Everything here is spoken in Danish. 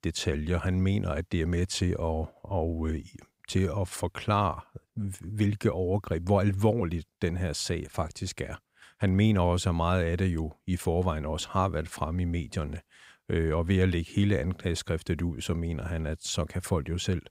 detaljer. Han mener, at det er med til at, og, til at forklare, hvilke overgreb, hvor alvorligt den her sag faktisk er. Han mener også, at meget af det jo i forvejen også har været frem i medierne. Og ved at lægge hele anklageskriftet ud, så mener han, at så kan folk jo selv